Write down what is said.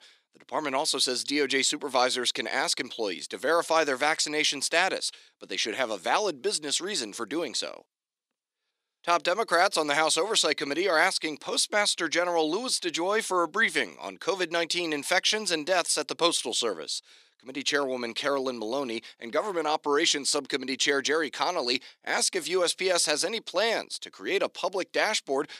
The department also says DOJ supervisors can ask employees to verify their vaccination status, but they should have a valid business reason for doing so. Top Democrats on the House Oversight Committee are asking Postmaster General Louis DeJoy for a briefing on COVID 19 infections and deaths at the Postal Service. Committee Chairwoman Carolyn Maloney and Government Operations Subcommittee Chair Jerry Connolly ask if USPS has any plans to create a public dashboard